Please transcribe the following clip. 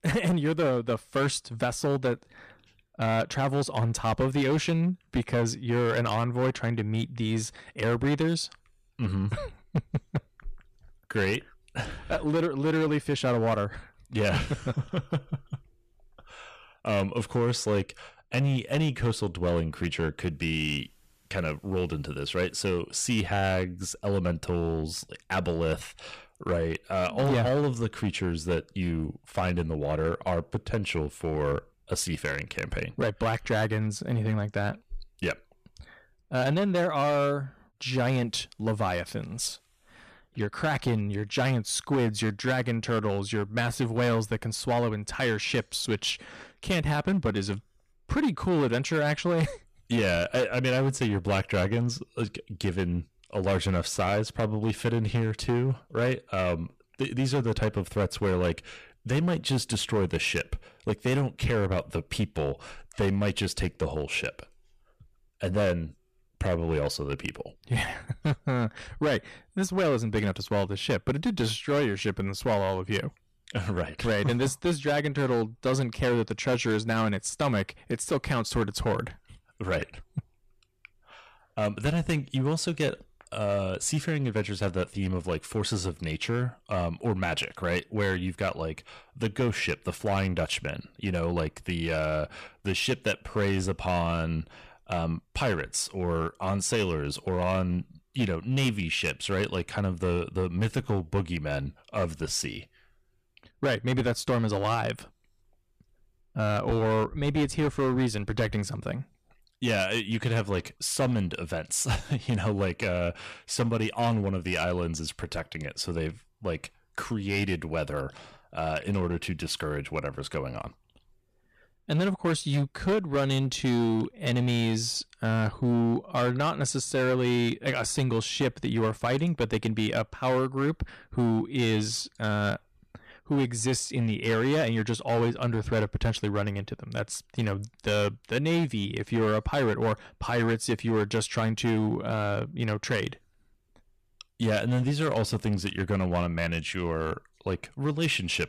and you're the the first vessel that uh, travels on top of the ocean because you're an envoy trying to meet these air breathers. Mm-hmm. Great, uh, liter- literally fish out of water. yeah um, of course like any any coastal dwelling creature could be kind of rolled into this right so sea hags elementals like abalith right uh, all yeah. all of the creatures that you find in the water are potential for a seafaring campaign right black dragons anything like that yep yeah. uh, and then there are giant leviathans your Kraken, your giant squids, your dragon turtles, your massive whales that can swallow entire ships, which can't happen, but is a pretty cool adventure, actually. yeah. I, I mean, I would say your black dragons, like, given a large enough size, probably fit in here, too, right? Um, th- these are the type of threats where, like, they might just destroy the ship. Like, they don't care about the people, they might just take the whole ship. And then. Probably also the people. Yeah, right. This whale isn't big enough to swallow the ship, but it did destroy your ship and then swallow all of you. Right, right. And this this dragon turtle doesn't care that the treasure is now in its stomach; it still counts toward its hoard. Right. um, then I think you also get uh, seafaring adventures have that theme of like forces of nature um, or magic, right? Where you've got like the ghost ship, the flying Dutchman, you know, like the uh, the ship that preys upon. Um, pirates or on sailors or on you know navy ships right like kind of the the mythical boogeymen of the sea right maybe that storm is alive uh, or maybe it's here for a reason protecting something yeah you could have like summoned events you know like uh somebody on one of the islands is protecting it so they've like created weather uh in order to discourage whatever's going on and then, of course, you could run into enemies uh, who are not necessarily a single ship that you are fighting, but they can be a power group who is uh, who exists in the area, and you're just always under threat of potentially running into them. That's you know the the navy if you are a pirate or pirates if you are just trying to uh, you know trade. Yeah, and then these are also things that you're going to want to manage your. Like,